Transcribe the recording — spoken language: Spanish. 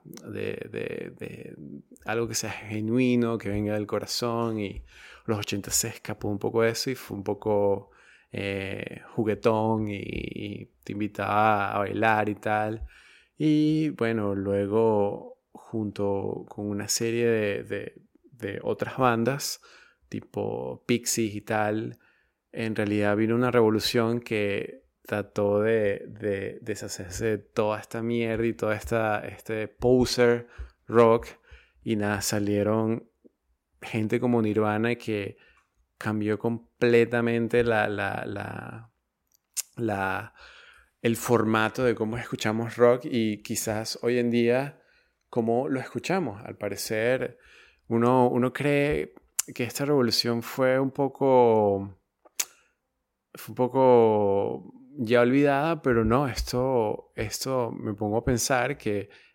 de, de, de algo que sea genuino, que venga del corazón, y los 80 se escapó un poco de eso y fue un poco eh, juguetón y, y te invitaba a bailar y tal. Y bueno, luego junto con una serie de. de ...de otras bandas... ...tipo Pixie y tal... ...en realidad vino una revolución... ...que trató de... de deshacerse de toda esta mierda... ...y toda esta... Este ...poser rock... ...y nada, salieron... ...gente como Nirvana que... ...cambió completamente la la, la, la... ...la... ...el formato de cómo escuchamos rock... ...y quizás hoy en día... ...cómo lo escuchamos... ...al parecer... Uno, uno cree que esta revolución fue un poco, fue un poco ya olvidada, pero no, esto, esto me pongo a pensar que